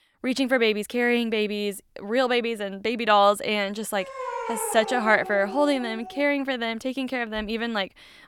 reaching for babies, carrying babies, real babies and baby dolls and just like has such a heart for holding them, caring for them, taking care of them even like